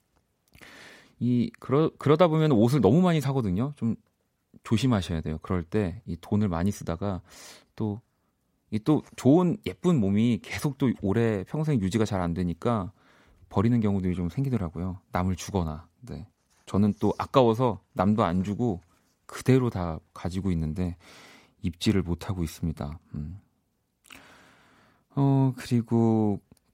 이, 그러, 그러다 보면 옷을 너무 많이 사거든요. 좀 조심하셔야 돼요. 그럴 때, 이 돈을 많이 쓰다가, 또, 또 좋은 예쁜 몸이 계속 또 오래 평생 유지가 잘안 되니까 버리는 경우들이 좀 생기더라고요. 남을 주거나. 네, 저는 또 아까워서 남도 안 주고 그대로 다 가지고 있는데 입지를못 하고 있습니다. 음. 어 그리고